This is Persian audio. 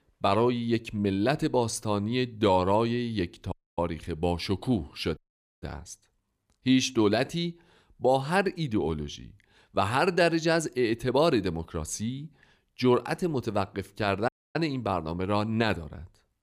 برای یک ملت باستانی دارای یک تاریخ باشکوه شده است هیچ دولتی با هر ایدئولوژی و هر درجه از اعتبار دموکراسی جرأت متوقف کردن این برنامه را ندارد